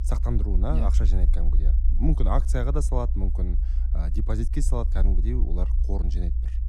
сақтандыруына yeah. ақша жинайды кәдімгідей мүмкін акцияға да салады мүмкін депозитке салады кәдімгідей олар қорын жинайды бір